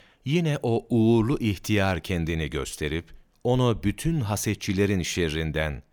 yine o uğurlu ihtiyar kendini gösterip onu bütün hasetçilerin şerrinden